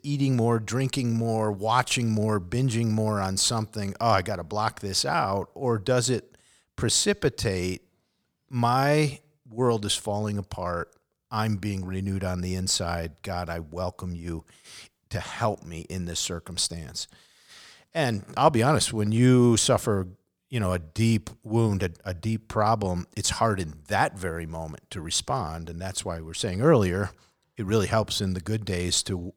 eating more, drinking more, watching more, binging more on something? Oh, I got to block this out, or does it precipitate? My world is falling apart. I'm being renewed on the inside. God, I welcome you to help me in this circumstance. And I'll be honest: when you suffer, you know, a deep wound, a, a deep problem, it's hard in that very moment to respond, and that's why we we're saying earlier. It really helps in the good days to